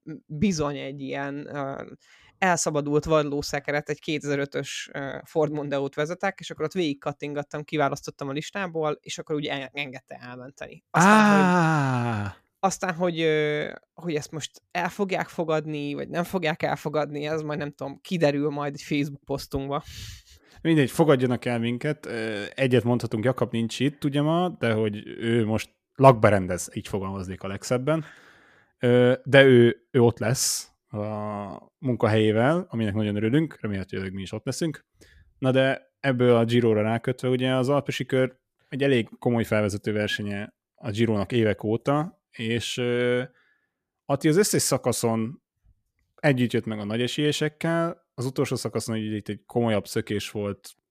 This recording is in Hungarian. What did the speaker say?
bizony egy ilyen elszabadult vadlószekeret, egy 2005-ös Ford út vezetek, és akkor ott végig kattingattam, kiválasztottam a listából, és akkor úgy engedte elmenteni. Aztán, Á! hogy, aztán, hogy, hogy ezt most elfogják fogadni, vagy nem fogják elfogadni, ez majd nem tudom, kiderül majd egy Facebook posztunkba. Mindegy, fogadjanak el minket, egyet mondhatunk, Jakab nincs itt, ugye ma, de hogy ő most lakberendez, így fogalmaznék a legszebben, de ő, ő ott lesz, a munkahelyével, aminek nagyon örülünk, remélhetőleg mi is ott leszünk. Na de ebből a Giro-ra rákötve, ugye az Alpesi egy elég komoly felvezető versenye a giro évek óta, és az összes szakaszon együtt jött meg a nagy esélyesekkel, az utolsó szakaszon hogy egy komolyabb szökés volt